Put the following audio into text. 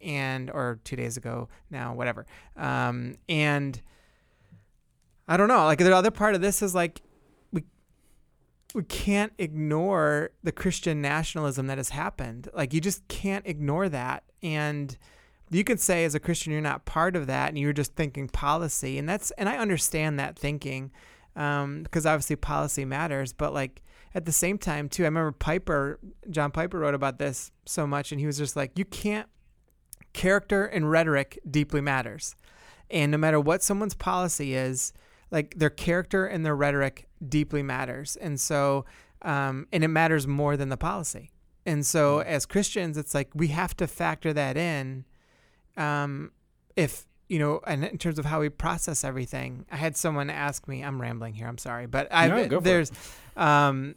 and or two days ago now, whatever. Um and I don't know, like the other part of this is like we we can't ignore the Christian nationalism that has happened. Like you just can't ignore that. And you can say as a Christian you're not part of that and you're just thinking policy, and that's and I understand that thinking. Um, because obviously policy matters, but like at the same time too i remember piper john piper wrote about this so much and he was just like you can't character and rhetoric deeply matters and no matter what someone's policy is like their character and their rhetoric deeply matters and so um, and it matters more than the policy and so yeah. as christians it's like we have to factor that in um, if you know and in terms of how we process everything i had someone ask me i'm rambling here i'm sorry but no, i there's it. um